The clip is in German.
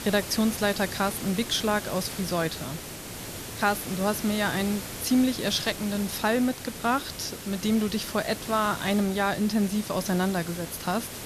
Redaktionsleiter Carsten Bickschlag aus Frieseute. Carsten, du hast mir ja einen ziemlich erschreckenden Fall mitgebracht, mit dem du dich vor etwa einem Jahr intensiv auseinandergesetzt hast.